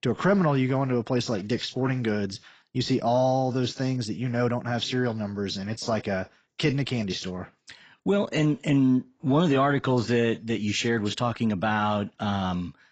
to a criminal, you go into a place like Dick's Sporting Goods, you see all those things that you know don't have serial numbers, and it's like a kid in a candy store. Well, and, and one of the articles that, that you shared was talking about um,